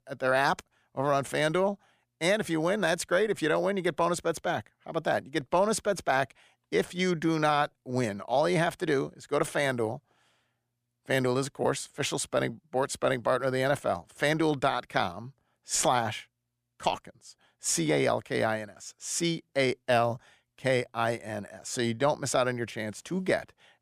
at their app. Over on FanDuel. And if you win, that's great. If you don't win, you get bonus bets back. How about that? You get bonus bets back if you do not win. All you have to do is go to FanDuel. FanDuel is, of course, official spending board spending partner of the NFL. FanDuel.com slash Calkins. C-A-L-K-I-N-S. C-A-L-K-I-N-S. So you don't miss out on your chance to get